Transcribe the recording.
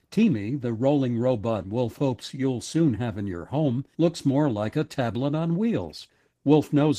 Teamy, the rolling robot Wolf hopes you'll soon have in your home, looks more like a tablet on wheels. Wolf knows